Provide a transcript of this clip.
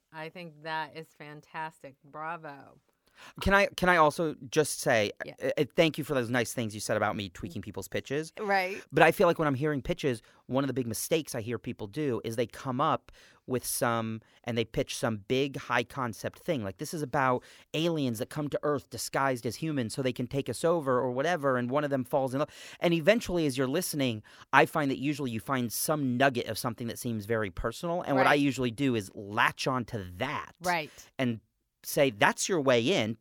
i think that is fantastic bravo can i can i also just say yeah. uh, thank you for those nice things you said about me tweaking people's pitches right but i feel like when i'm hearing pitches one of the big mistakes i hear people do is they come up with some and they pitch some big high concept thing like this is about aliens that come to earth disguised as humans so they can take us over or whatever and one of them falls in love and eventually as you're listening I find that usually you find some nugget of something that seems very personal and right. what I usually do is latch on to that right and say that's your way in